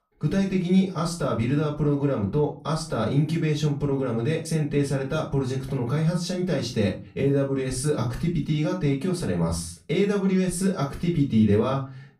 具体的にアスタービルダープログラムとアスター・インキュベーションプログラムで選定されたプロジェクトの開発者に対して AWS アクティビティが提供されます AWS アクティビティでは